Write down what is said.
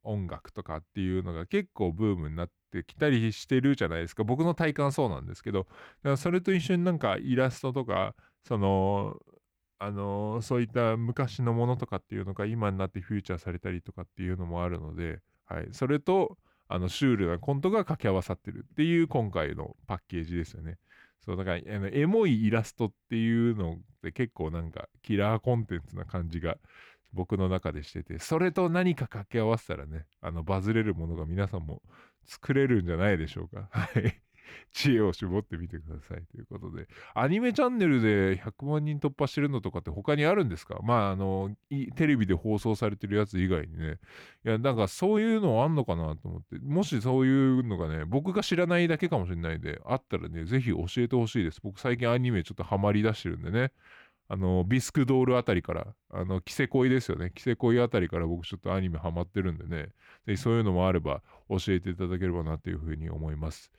音楽とかっていうのが結構ブームになってきたりしてるじゃないですか僕の体感そうなんですけどそれと一緒になんかイラストとかそのあのそういった昔のものとかっていうのが今になってフューチャーされたりとかっていうのもあるので、はい、それとあのシュールなコントが掛け合わさってるっていう今回のパッケージですよね。そうだからエモいイラストっていうのって結構なんかキラーコンテンツな感じが僕の中でしててそれと何か掛け合わせたらねあのバズれるものが皆さんも作れるんじゃないでしょうか。はい知恵を絞ってみてくださいということで。アニメチャンネルで100万人突破してるのとかって他にあるんですかまあ,あの、テレビで放送されてるやつ以外にね。いや、なんかそういうのあんのかなと思って。もしそういうのがね、僕が知らないだけかもしれないんで、あったらね、ぜひ教えてほしいです。僕、最近アニメちょっとハマりだしてるんでね。あの、ビスクドールあたりから、あの、キセコイですよね。キセコイあたりから僕ちょっとアニメハマってるんでね。そういうのもあれば、教えていただければなというふうに思います。